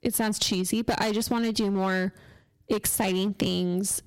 it sounds cheesy but i just want to do more exciting things